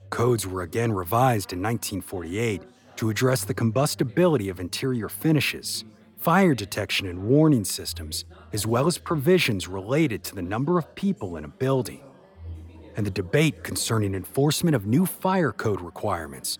Codes were again revised in 1948 to address the combustibility of interior finishes Fire detection and warning systems, as well as provisions related to the number of people in a building. And the debate concerning enforcement of new fire code requirements